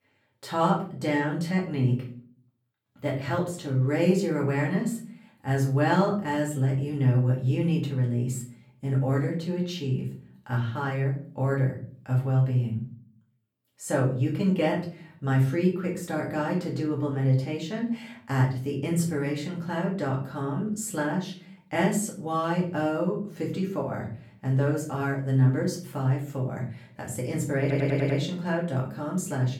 top down technique that helps to raise your awareness as well as let you know what you need to release in order to achieve a higher order of well-being so you can get my free quick start guide to doable meditation at theinspirationcloud.com slash s-y-o-54 and those are the numbers 5-4 that's the inspirationcloud.com